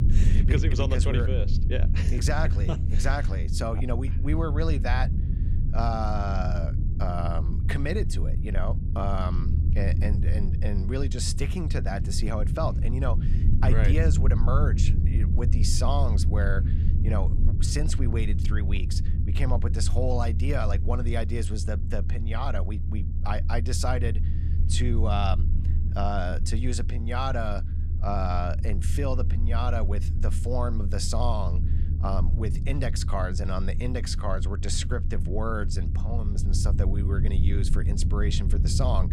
because on the twenty-first. Yeah. Exactly. Exactly. So, you know, we we were really that uh um committed to it you know um and and and really just sticking to that to see how it felt and you know ideas right. would emerge with these songs where you know since we waited three weeks we came up with this whole idea like one of the ideas was the the pinata we we I, I decided to um uh to use a pinata uh and fill the pinata with the form of the song. Um, with index cards, and on the index cards were descriptive words and poems and stuff that we were going to use for inspiration for the song.